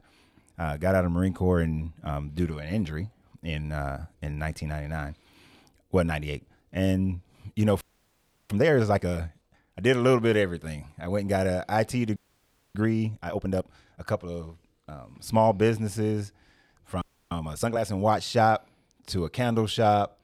Uh, got out of the Marine Corps in, um, due to an injury in, uh, in 1999. What, well, 98? And, you know, from there, it was like a, I did a little bit of everything. I went and got an IT degree, I opened up a couple of um, small businesses. From a sunglass and watch shop to a candle shop